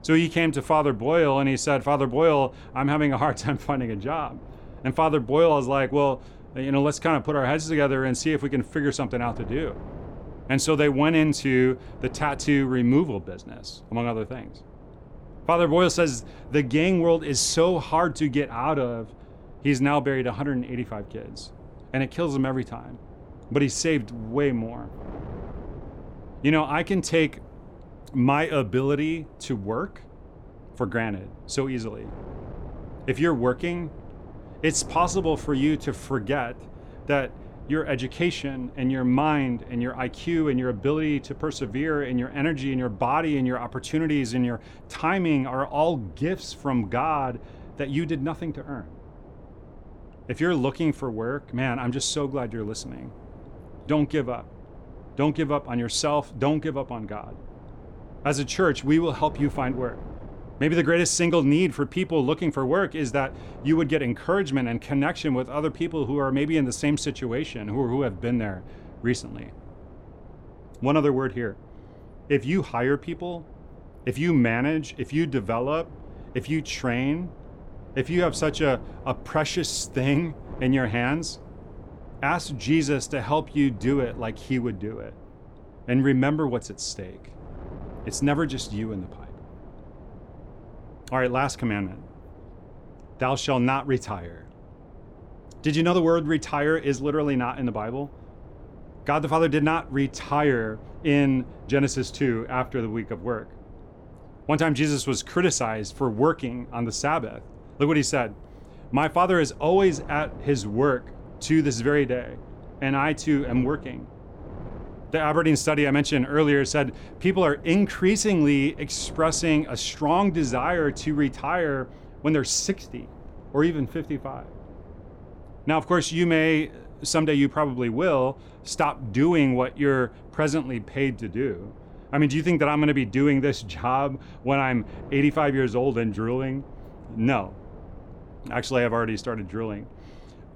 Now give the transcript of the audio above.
So he came to Father Boyle and he said, Father Boyle, I'm having a hard time finding a job. And Father Boyle was like, Well, you know, let's kind of put our heads together and see if we can figure something out to do. And so they went into the tattoo removal business, among other things. Father Boyle says the gang world is so hard to get out of, he's now buried 185 kids and it kills him every time, but he saved way more. You know, I can take. My ability to work for granted so easily. If you're working, it's possible for you to forget that your education and your mind and your IQ and your ability to persevere and your energy and your body and your opportunities and your timing are all gifts from God that you did nothing to earn. If you're looking for work, man, I'm just so glad you're listening. Don't give up. Don't give up on yourself. Don't give up on God. As a church, we will help you find work. Maybe the greatest single need for people looking for work is that you would get encouragement and connection with other people who are maybe in the same situation, who have been there recently. One other word here. If you hire people, if you manage, if you develop, if you train, if you have such a, a precious thing in your hands, ask Jesus to help you do it like he would do it. And remember what's at stake. It's never just you in the pipe. All right, last commandment Thou shalt not retire. Did you know the word retire is literally not in the Bible? God the Father did not retire in Genesis 2 after the week of work. One time Jesus was criticized for working on the Sabbath. Look what he said My Father is always at his work to this very day, and I too am working. The Aberdeen study I mentioned earlier said people are increasingly expressing a strong desire to retire when they're 60 or even 55. Now, of course, you may someday you probably will stop doing what you're presently paid to do. I mean, do you think that I'm going to be doing this job when I'm 85 years old and drooling? No. Actually, I've already started drooling.